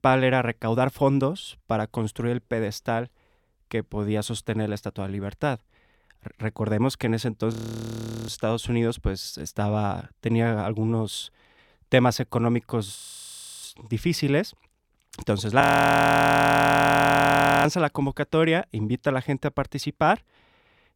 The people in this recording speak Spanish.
era recaudar fondos para construir el pedestal que podía sostener la Estatua de la Libertad. R- recordemos que en ese entonces Estados Unidos pues, estaba, tenía algunos temas económicos difíciles, entonces lanza la convocatoria, invita a la gente a participar